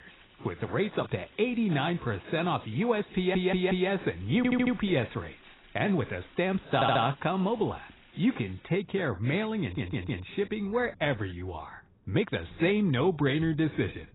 With rates up to 89% off USPS and UPS rates. And with the Stamps.com mobile app, you can take care of mailing and shipping wherever you are. Make the same no brainer decision